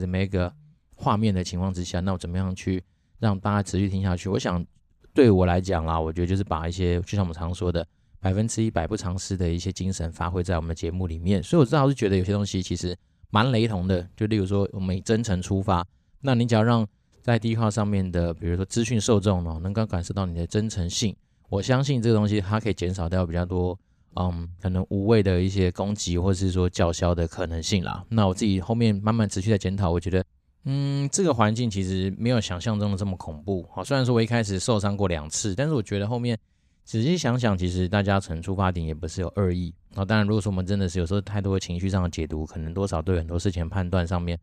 这么一个画面的情况之下，那我怎么样去让大家持续听下去？我想，对我来讲啦，我觉得就是把一些就像我们常说的。百分之一百不偿失的一些精神发挥在我们的节目里面，所以我正好是觉得有些东西其实蛮雷同的，就例如说我们真诚出发，那你只要让在第一号上面的，比如说资讯受众哦，能够感受到你的真诚性，我相信这个东西它可以减少掉比较多，嗯，可能无谓的一些攻击或者是说叫嚣的可能性啦。那我自己后面慢慢持续在检讨，我觉得，嗯，这个环境其实没有想象中的这么恐怖。好，虽然说我一开始受伤过两次，但是我觉得后面。仔细想想，其实大家从出发点也不是有恶意啊。当、哦、然，如果说我们真的是有时候太多的情绪上的解读，可能多少对很多事情判断上面